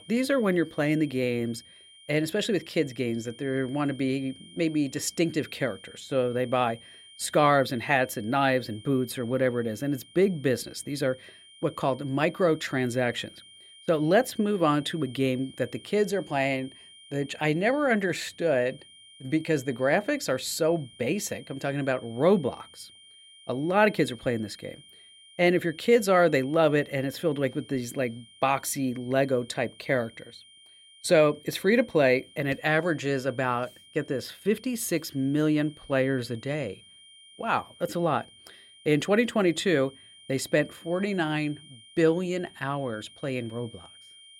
these are when you're playing the games, and especially with kids' games, that they want to be maybe distinctive characters. So they buy scarves and hats and knives and boots or whatever it is. And it's big business. These are what are called microtransactions. So let's move on to a game that the kids are playing that I never understood because the graphics are so basic. I'm talking about Roblox. A lot of kids are playing this game. And if your kids are, they love it and it's filled like, with these like boxy Lego type characters. So it's free to play and it averages about get this 56 million players a day. Wow, that's a lot. In 2022, they spent 49 billion hours playing